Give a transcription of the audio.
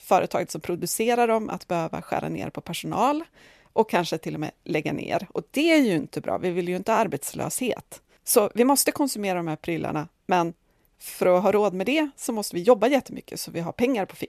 företaget som producerar dem att behöva skära ner på personal och kanske till och med lägga ner. Och det är ju inte bra. Vi vill ju inte ha arbetslöshet. Så vi måste konsumera de här prylarna, men för att ha råd med det så måste vi jobba jättemycket, så vi har pengar på